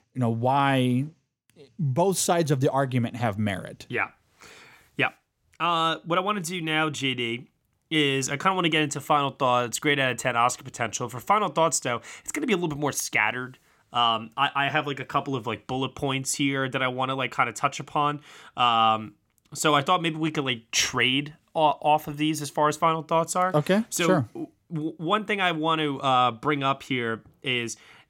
know why both sides of the argument have merit. Yeah, yeah. Uh, what I want to do now, G.D., is i kind of want to get into final thoughts great out of 10 oscar potential for final thoughts though it's going to be a little bit more scattered um, I, I have like a couple of like bullet points here that i want to like kind of touch upon um, so i thought maybe we could like trade off of these as far as final thoughts are okay so sure. w- one thing i want to uh, bring up here is